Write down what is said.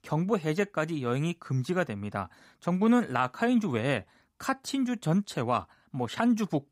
경보 해제까지 여행이 금지가 됩니다. 정부는 라카인 주 외에 카친 주 전체와 모샨 뭐주